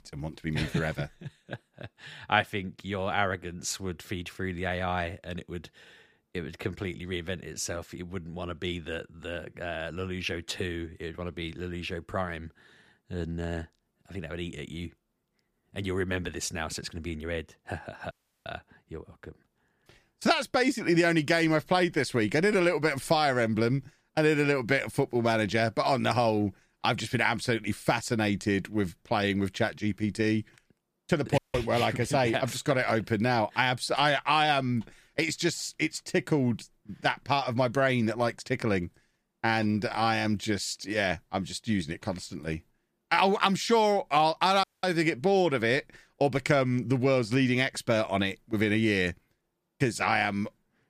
and want to be me forever. I think your arrogance would feed through the AI and it would it would completely reinvent itself. It wouldn't want to be the, the uh Lelujo two, it would want to be Lelujo Prime and uh, I think that would eat at you. And you'll remember this now so it's gonna be in your head. you're welcome so that's basically the only game i've played this week i did a little bit of fire emblem i did a little bit of football manager but on the whole i've just been absolutely fascinated with playing with chatgpt to the point where like i say yes. i've just got it open now i am abso- I, I, um, it's just it's tickled that part of my brain that likes tickling and i am just yeah i'm just using it constantly I'll, i'm sure I'll, I'll either get bored of it or become the world's leading expert on it within a year because I am